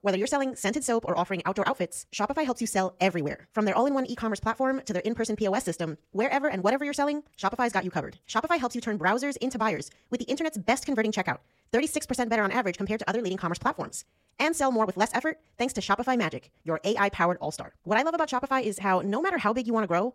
Whether you're selling scented soap or offering outdoor outfits, Shopify helps you sell everywhere, from their all-in-one e-commerce platform to their in-person POS system. Wherever and whatever you're selling, Shopify's got you covered. Shopify helps you turn browsers into buyers with the internet's best converting checkout, 36% better on average compared to other leading commerce platforms, and sell more with less effort thanks to Shopify Magic, your AI powered all star. What I love about Shopify is how, no matter how big you want to grow,